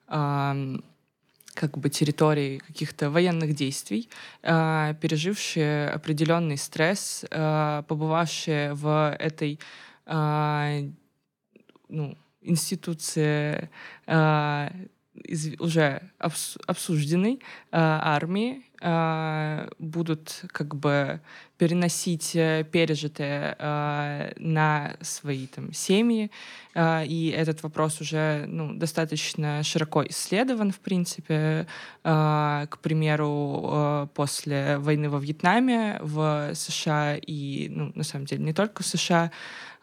как бы территории каких-то военных действий, пережившие определенный стресс, побывавшие в этой ну, институции, из, уже обсуждены э, армии э, будут как бы переносить пережитые э, на свои там, семьи. Э, и этот вопрос уже ну, достаточно широко исследован, в принципе. Э, к примеру, э, после войны во Вьетнаме в США и ну, на самом деле не только в США